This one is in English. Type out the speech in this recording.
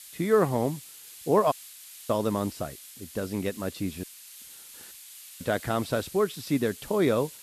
to your home or office install them on site. It doesn't get much easier that. tireot.com/slash sports to see their Toyo